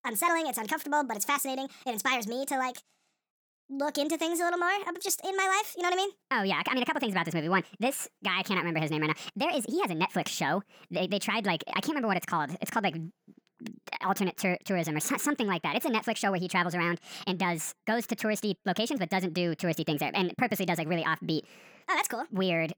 unsettling, it's uncomfortable, but it's fascinating. It inspires me to like Look into things a little more, just in my life. You know what I mean? Oh yeah, I mean a couple of things about this movie. One, this guy—I cannot remember his name right now. There is—he has a Netflix show. They—they they tried like—I can't remember what it's called. It's called like Alternate tur- Tourism or so- something like that. It's a Netflix show where he travels around and does goes to touristy locations, but doesn't do touristy things there, and purposely does like really offbeat. Oh, that's cool. Weird.